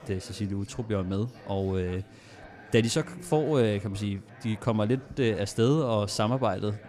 Cecilie Utrup jo er med og, og da de så får kan man sige, de kommer lidt af sted og samarbejdet,